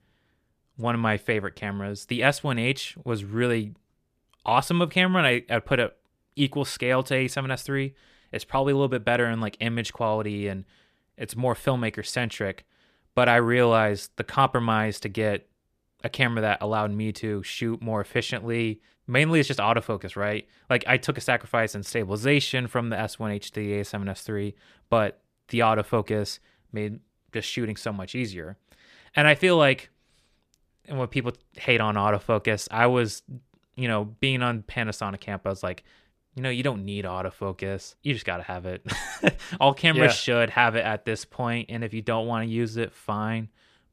one of my favorite cameras. The S1H was really awesome of camera and I I'd put a equal scale to a 7S3 it's probably a little bit better in like image quality and it's more filmmaker centric but I realized the compromise to get a camera that allowed me to shoot more efficiently mainly it's just autofocus right like I took a sacrifice in stabilization from the S1H to a 7S3 but the autofocus made just shooting so much easier and I feel like and what people hate on autofocus I was you know being on panasonic was like you know you don't need autofocus you just gotta have it all cameras yeah. should have it at this point and if you don't want to use it fine